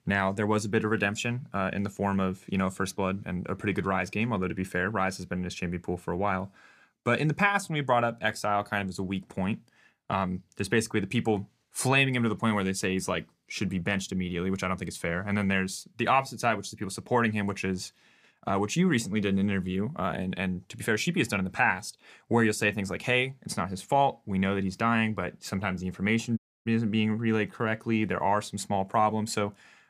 Now there was a bit of redemption uh, in the form of you know first blood and a pretty good rise game. Although to be fair, rise has been in his champion pool for a while. But in the past, when we brought up exile, kind of as a weak point, um, there's basically the people flaming him to the point where they say he's like should be benched immediately, which I don't think is fair. And then there's the opposite side, which is the people supporting him, which is. Uh, which you recently did an interview, uh, and and to be fair, Sheepy has done in the past, where you'll say things like, "Hey, it's not his fault. We know that he's dying, but sometimes the information isn't being relayed correctly. There are some small problems." So,